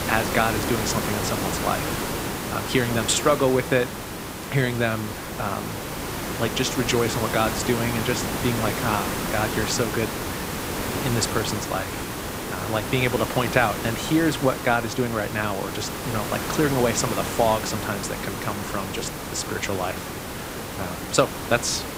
as God is doing something in someone's life, um, hearing them struggle with it, hearing them. Um, like just rejoice in what God's doing, and just being like, ah, God, you're so good in this person's life, uh, and like being able to point out, and here's what God is doing right now, or just you know, like clearing away some of the fog sometimes that can come from just the spiritual life. Uh, so that's